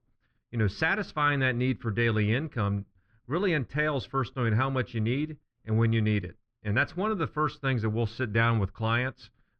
You know, satisfying that need for daily income really entails first knowing how much you need and when you need it. And that's one of the first things that we'll sit down with clients